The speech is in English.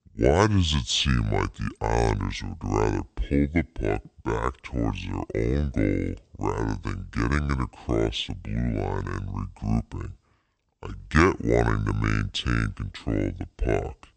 Why does it seem like the Islanders would rather pull the puck back towards their own goal rather than getting it across the blue line and regrouping? I get wanting to maintain control of the puck,